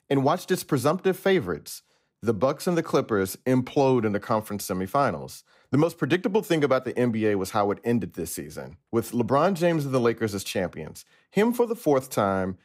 and watched its presumptive favorites, the Bucks and the Clippers, implode in the conference semifinals. The most predictable thing about the NBA was how it ended this season, with LeBron James and the Lakers as champions, him for the fourth time